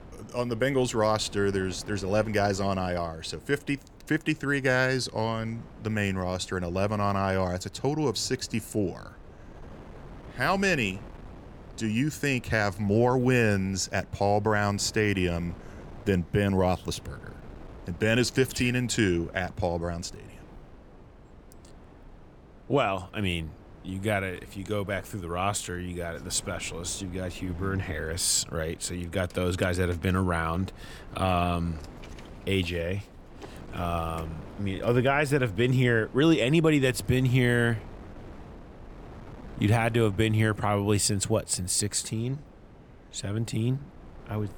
on the Bengals roster, there's there's eleven guys on IR. So 53. 53 guys on the main roster and 11 on IR. That's a total of 64. How many do you think have more wins at Paul Brown Stadium than Ben Roethlisberger? And Ben is 15 and 2 at Paul Brown Stadium. Well, I mean, you got it. If you go back through the roster, you got the specialists. You've got Huber and Harris, right? So you've got those guys that have been around. Um, AJ. Um, I mean, all the guys that have been here, really, anybody that's been here, you'd had to have been here probably since, what, since 16, 17, I would